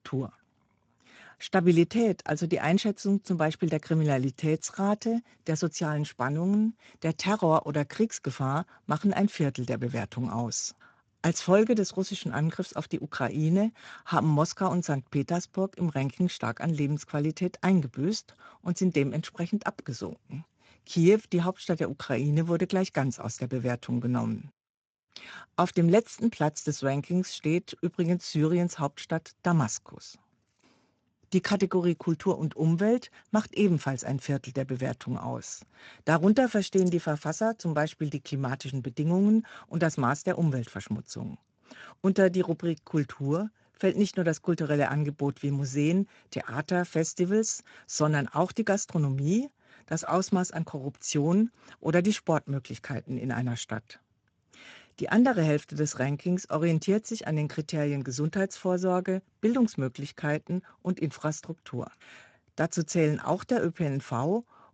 Stabilität, also die Einschätzung zum Beispiel der Kriminalitätsrate, der sozialen Spannungen, der Terror oder Kriegsgefahr, machen ein Viertel der Bewertung aus. Als Folge des russischen Angriffs auf die Ukraine haben Moskau und St. Petersburg im Ranking stark an Lebensqualität eingebüßt und sind dementsprechend abgesunken. Kiew, die Hauptstadt der Ukraine, wurde gleich ganz aus der Bewertung genommen. Auf dem letzten Platz des Rankings steht übrigens Syriens Hauptstadt Damaskus. Die Kategorie Kultur und Umwelt macht ebenfalls ein Viertel der Bewertung aus. Darunter verstehen die Verfasser zum Beispiel die klimatischen Bedingungen und das Maß der Umweltverschmutzung. Unter die Rubrik Kultur fällt nicht nur das kulturelle Angebot wie Museen, Theater, Festivals, sondern auch die Gastronomie, das Ausmaß an Korruption oder die Sportmöglichkeiten in einer Stadt. Die andere Hälfte des Rankings orientiert sich an den Kriterien Gesundheitsvorsorge, Bildungsmöglichkeiten und Infrastruktur. Dazu zählen auch der ÖPNV